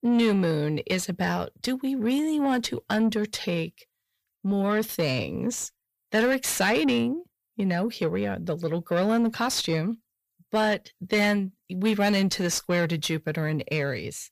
new moon is about do we really want to undertake more things that are exciting you know here we are the little girl in the costume but then we run into the square to jupiter in aries